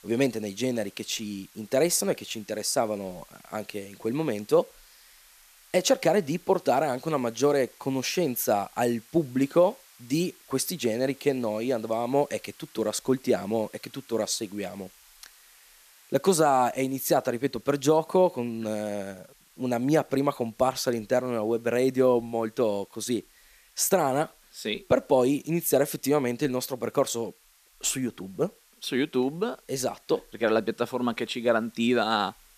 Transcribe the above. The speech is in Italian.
ovviamente nei generi che ci interessano e che ci interessavano anche in quel momento, e cercare di portare anche una maggiore conoscenza al pubblico di questi generi che noi andavamo e che tuttora ascoltiamo e che tuttora seguiamo. La cosa è iniziata, ripeto, per gioco, con eh, una mia prima comparsa all'interno della web radio molto così. Strana, sì. Per poi iniziare effettivamente il nostro percorso su YouTube. Su YouTube? Esatto. Perché era la piattaforma che ci garantiva